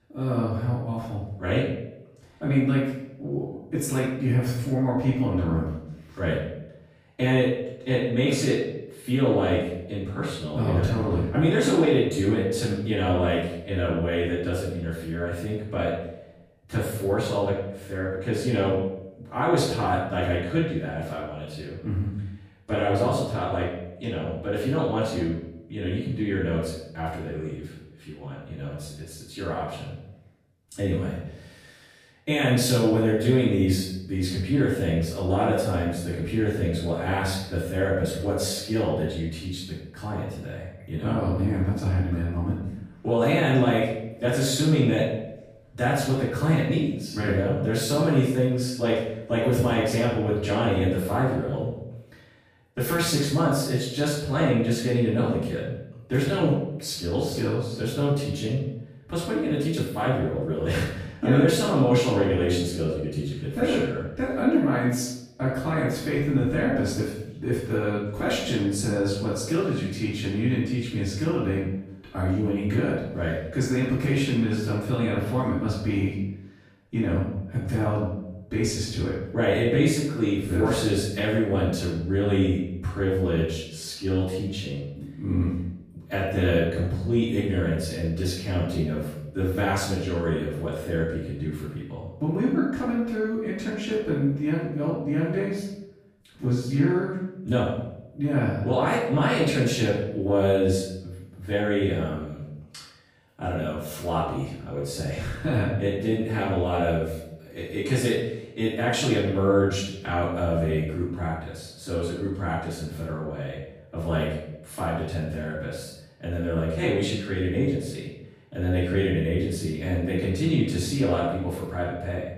Oh, how awful! Right. I mean, like it's like you have four more people in the room, right? And it it makes it feel like impersonal. Oh, you know? totally. I mean, there's a way to do it to you know, like in a way that doesn't interfere. I think, but to force all the therapy because you know, I was taught like I could do that if I wanted to, mm-hmm. but I was also taught like you know, but if you don't want to, you know, you can do your notes after they leave if you want. You know, it's it's it's your option. Anyway. And so, when they're doing these these computer things, a lot of times the computer things will ask the therapist, "What skill did you teach the client today?" You know. Oh man, that's a high demand moment. Well, and like that's assuming that that's what the client needs. Right. You know? There's so many things. Like like with my example with Johnny at the five year old, the first six months, it's just playing, just getting to know the kid. There's right. no skills. Skills. There's no teaching. Plus, what are you going to teach a five-year-old? Really, yeah. I mean, there's some emotional regulation skills you could teach a kid that for would, sure. That undermines a client's faith in the therapist if if the question says, "What skill did you teach?" and you didn't teach me a skill today. Are you any good? Right. Because the implication is, I'm filling out a form. It must be, you know, have valid basis to it. Right. It basically yeah. forces everyone to really privilege skill teaching. Mm at the complete ignorance and discounting of the vast majority of what therapy can do for people. When we were coming through internship and in the young old, the young days was your No. Yeah. Well, I my internship was very um I don't know, floppy, I would say. it didn't have a lot of it, it cuz it it actually emerged out of a group practice. So it was a group practice in Federal Way. Of like five to ten therapists and then they're like, Hey, we should create an agency. And then they created an agency and they continued to see a lot of people for private pay.